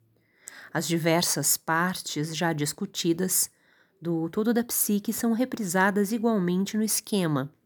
As diversas partes já discutidas do todo da psique são reprisadas igualmente no esquema,